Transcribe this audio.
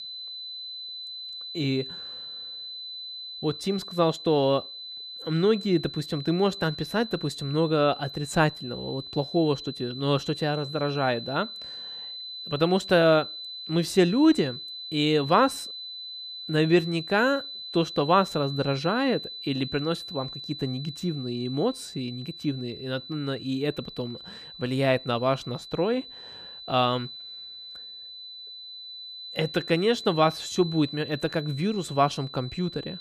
И вот Тим сказал, что многие, допустим, ты можешь там писать, допустим, много отрицательного, вот плохого, что тебе, но что тебя раздражает, да? Потому что мы все люди, и вас наверняка то, что вас раздражает или приносит вам какие-то негативные эмоции, негативные, и это потом влияет на ваш настрой, это, конечно, у вас все будет, это как вирус в вашем компьютере,